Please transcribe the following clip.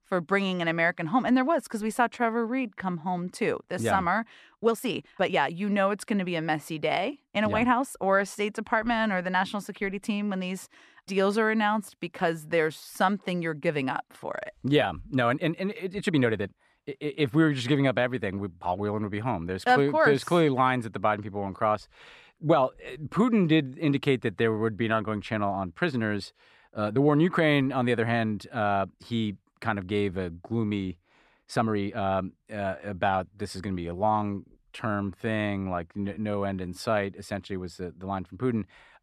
for bringing an American home. And there was, because we saw Trevor Reed come home too this yeah. summer. We'll see, but yeah, you know it's going to be a messy day in a yeah. White House or a State Department or the National Security Team when these deals are announced because there's something you're giving up for it. Yeah, no, and and, and it, it should be noted that if we were just giving up everything, we, Paul Whelan would be home. There's, clear, of there's clearly lines that the Biden people won't cross. Well, Putin did indicate that there would be an ongoing channel on prisoners. Uh, the war in Ukraine, on the other hand, uh, he kind of gave a gloomy. Summary uh, uh, about this is going to be a long term thing, like n- no end in sight, essentially was the, the line from Putin. Uh,